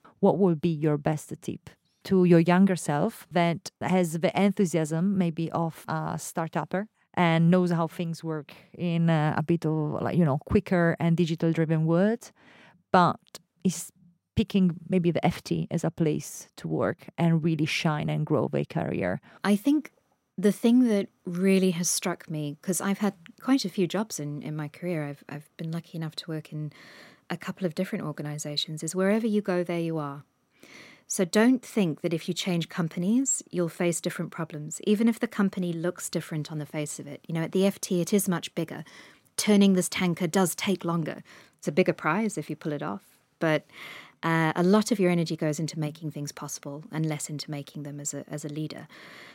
what would be your best tip to your younger self that has the enthusiasm, maybe of a startupper, and knows how things work in a, a bit of like you know quicker and digital driven world, but is picking maybe the FT as a place to work and really shine and grow a career? I think the thing that really has struck me because I've had quite a few jobs in in my career, I've I've been lucky enough to work in. A couple of different organizations is wherever you go, there you are. So don't think that if you change companies, you'll face different problems, even if the company looks different on the face of it. You know, at the FT, it is much bigger. Turning this tanker does take longer. It's a bigger prize if you pull it off, but uh, a lot of your energy goes into making things possible and less into making them as a, as a leader.